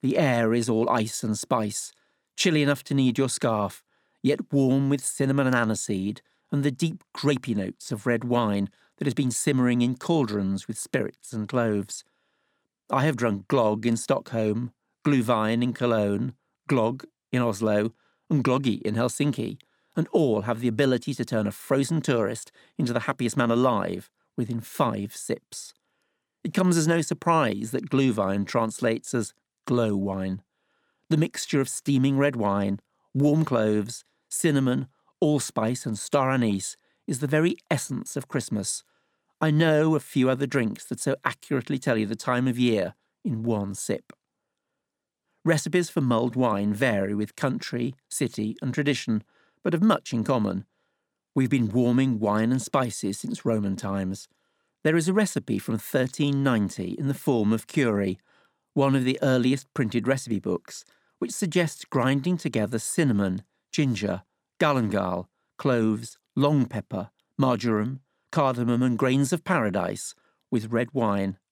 The air is all ice and spice, chilly enough to need your scarf, yet warm with cinnamon and aniseed and the deep grapey notes of red wine that has been simmering in cauldrons with spirits and cloves. I have drunk glog in Stockholm, glühwein in Cologne, glog in Oslo and Gloggy in Helsinki, and all have the ability to turn a frozen tourist into the happiest man alive within five sips. It comes as no surprise that Glühwein translates as glow wine. The mixture of steaming red wine, warm cloves, cinnamon, allspice and star anise is the very essence of Christmas. I know a few other drinks that so accurately tell you the time of year in one sip. Recipes for mulled wine vary with country, city, and tradition, but have much in common. We've been warming wine and spices since Roman times. There is a recipe from 1390 in the form of Curie, one of the earliest printed recipe books, which suggests grinding together cinnamon, ginger, galangal, cloves, long pepper, marjoram, cardamom, and grains of paradise with red wine